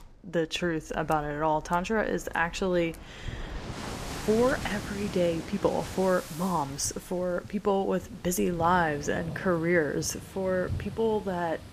the truth about it at all tantra is actually for everyday people, for moms, for people with busy lives and careers, for people that,